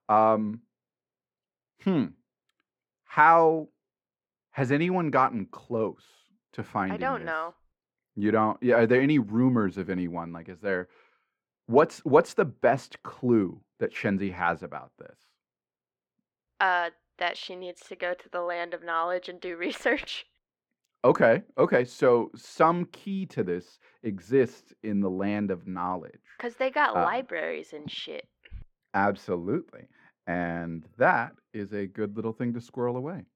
Um Hmm. How has anyone gotten close to finding? I don't this? know. You don't. Yeah. Are there any rumors of anyone? Like, is there? What's What's the best clue that Shenzi has about this? Uh. That she needs to go to the land of knowledge and do research. Okay, okay. So some key to this exists in the land of knowledge because they got uh, libraries and shit. Absolutely, and that is a good little thing to squirrel away.